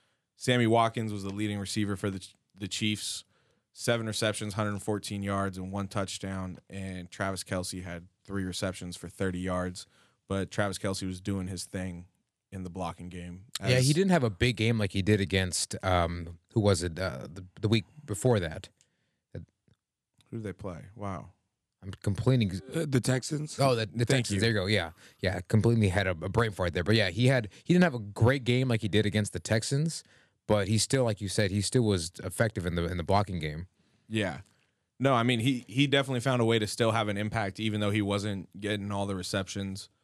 Sammy Watkins was the leading receiver for the the Chiefs, seven receptions, 114 yards, and one touchdown. And Travis Kelsey had three receptions for 30 yards. But Travis Kelsey was doing his thing in the blocking game. As, yeah, he didn't have a big game like he did against, um, who was it, uh, the, the week before that? Who did they play? Wow complaining the Texans? oh the, the Thank Texans, you. there you go. Yeah. Yeah, completely had a, a brain fart there. But yeah, he had he didn't have a great game like he did against the Texans, but he still like you said, he still was effective in the in the blocking game. Yeah. No, I mean he he definitely found a way to still have an impact even though he wasn't getting all the receptions.